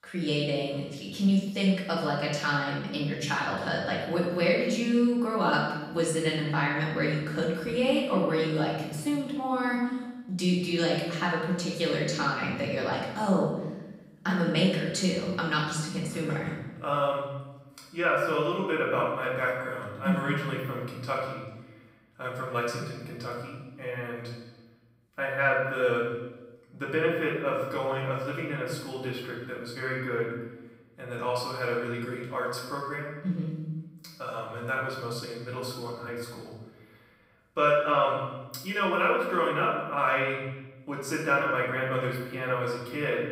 creating? Can you think of like a time in your childhood? Like, wh- where did you grow up? Was it an environment where you could create or were you like consumed more? Do, do you like have a particular time that you're like, oh, I'm a maker too? I'm not just a consumer. um, yeah. So, a little bit about my background I'm mm-hmm. originally from Kentucky, I'm from Lexington, Kentucky. And I had the, the benefit of going of living in a school district that was very good, and that also had a really great arts program, mm-hmm. um, and that was mostly in middle school and high school. But um, you know, when I was growing up, I would sit down at my grandmother's piano as a kid